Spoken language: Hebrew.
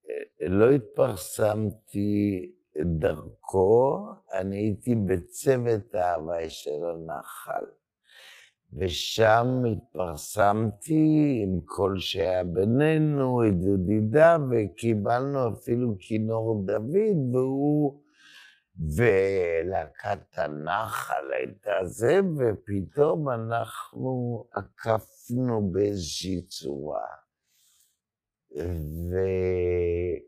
אה, לא התפרסמתי דרכו, אני הייתי בצוות אהבה של הנחל. ושם התפרסמתי, עם כל שהיה בינינו, עד יודידה, וקיבלנו אפילו כינור דוד, והוא, ולהקת הנחל הייתה זה, ופתאום אנחנו עקפנו באיזושהי צורה.